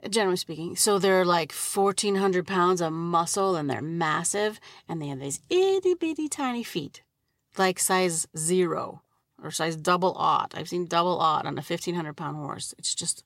Generally speaking. So they're like 1400 pounds of muscle and they're massive and they have these itty bitty tiny feet, like size zero or size double odd. I've seen double odd on a 1500 pound horse. It's just